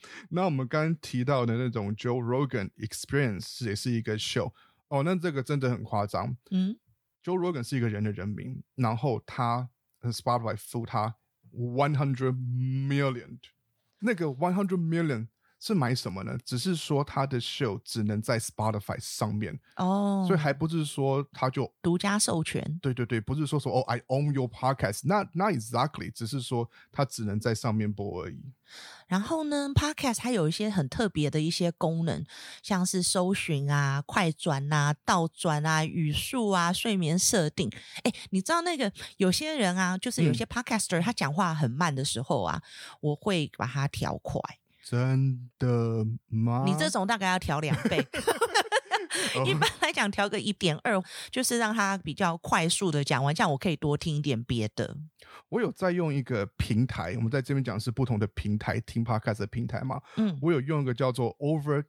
。那我们刚刚提到的那种 Joe Rogan Experience 也是一个秀哦，那这个真的很夸张。嗯、mm-hmm.，Joe Rogan 是一个人的人名，然后他 Spotify 付他 one hundred million，那个 one hundred million。是买什么呢？只是说他的 show 只能在 Spotify 上面哦，oh, 所以还不是说他就独家授权？对对对，不是说说哦、oh,，I own your podcast？Not exactly，只是说它只能在上面播而已。然后呢，Podcast 它有一些很特别的一些功能，像是搜寻啊、快转啊、倒转啊、语速啊、睡眠设定。哎、欸，你知道那个有些人啊，就是有些 podcaster 他讲话很慢的时候啊，嗯、我会把它调快。真的吗？你这种大概要调两倍 。一般来讲，调个一点二，就是让它比较快速的讲完，这样我可以多听一点别的。我有在用一个平台，我们在这边讲是不同的平台听 podcast 的平台嘛？嗯，我有用一个叫做